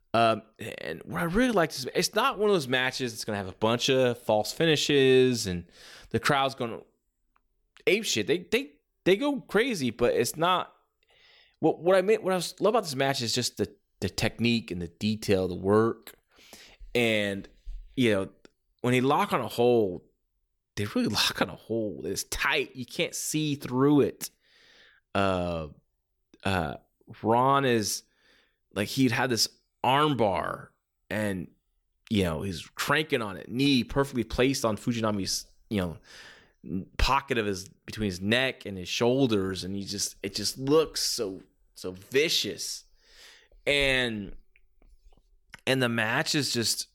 Um, and what I really like is it's not one of those matches that's going to have a bunch of false finishes and the crowd's going to ape shit. They, they they go crazy, but it's not what what I meant, what I love about this match is just the, the technique and the detail, the work. And you know when he lock on a hole, they really lock on a hole. It's tight; you can't see through it. Uh, uh, Ron is like he'd had this armbar and you know he's cranking on it knee perfectly placed on fujinami's you know pocket of his between his neck and his shoulders and he just it just looks so so vicious and and the match is just